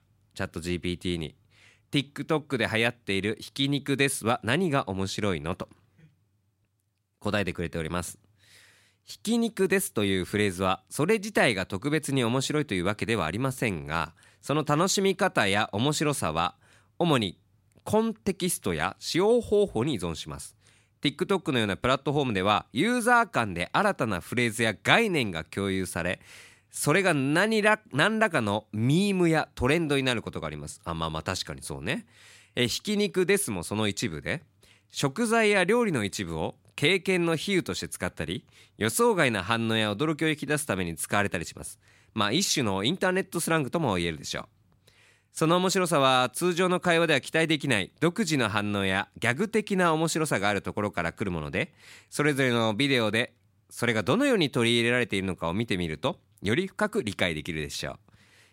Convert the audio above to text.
チャット GPT に「TikTok で流行っているひき肉ですは何が面白いの?」と。答えてくれておりますひき肉ですというフレーズはそれ自体が特別に面白いというわけではありませんがその楽しみ方や面白さは主にコンテキストや使用方法に依存します TikTok のようなプラットフォームではユーザー間で新たなフレーズや概念が共有されそれが何ら何らかのミームやトレンドになることがありますあ,、まあまま確かにそうねえひき肉ですもその一部で食材や料理の一部を経験の比喩として使使ったたたり予想外な反応や驚ききを引き出すために使われたりします、まあ、一種のインンターネットスラングとも言えるでしょうその面白さは通常の会話では期待できない独自の反応やギャグ的な面白さがあるところから来るものでそれぞれのビデオでそれがどのように取り入れられているのかを見てみるとより深く理解できるでしょう